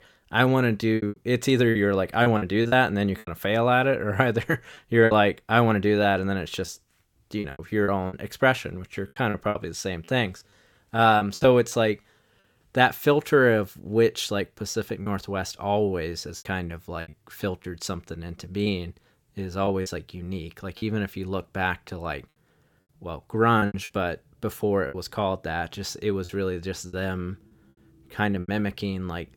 I wanna do it's either you're like, I wanna do that, and then you kinda of fail at it, or either you're like, I wanna do that, and then it's just, you know, your own expression, which are kind of probably the same things. Um, so it's like that filter of which like Pacific Northwest always has kind of like filtered something into being is always like unique. Like even if you look back to like well, grunge, but before it was called that, just it was really just them kind of mimicking like